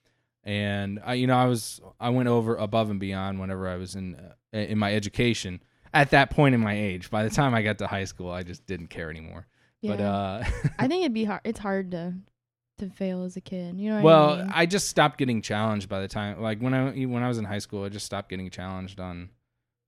and I you know I was I went over above and beyond whenever I was in uh, in my education at that point in my age. By the time I got to high school, I just didn't care anymore. Yeah. but uh, i think it'd be hard it's hard to to fail as a kid you know well I, mean? I just stopped getting challenged by the time like when i when i was in high school i just stopped getting challenged on